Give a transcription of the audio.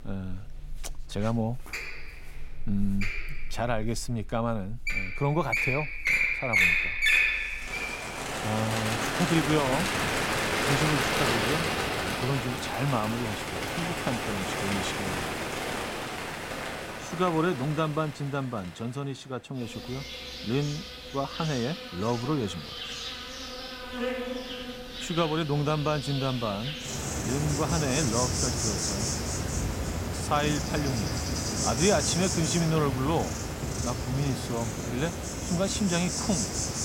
에, 제가 뭐, 음, 잘 알겠습니까만은. 그런 것 같아요. 에, 살아보니까. 아, 축하드리고요. 진심으로 축하드리고요. 어, 결혼 준비 잘 마무리 하시고 행복한 결혼식 올리시기 바랍니다. 슈가볼의 농담반, 진담반, 전선희 씨가 청해하셨고요 린과 한 해의 러브로 여집니다. 슈가볼의 농담반, 진담반, 린과 한 해의 러브까지 들었어요. 4186님, 아들이 아침에 근심 있는 얼굴로 나 고민 있어 하길래 순간 심장이 쿵